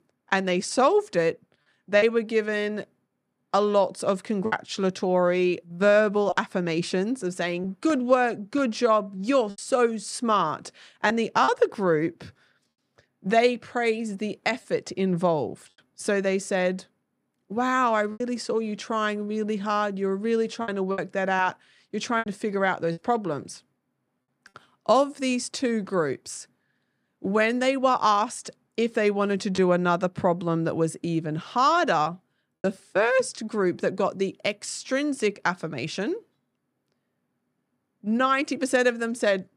and they solved it, they were given a lots of congratulatory verbal affirmations of saying good work good job you're so smart and the other group they praised the effort involved so they said wow i really saw you trying really hard you're really trying to work that out you're trying to figure out those problems of these two groups when they were asked if they wanted to do another problem that was even harder the first group that got the extrinsic affirmation, 90% of them said